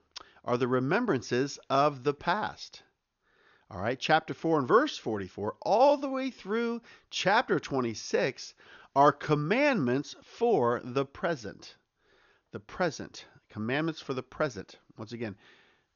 are the remembrances of the past. All right, chapter four and verse 44, all the way through chapter 26. Are commandments for the present, the present commandments for the present. Once again,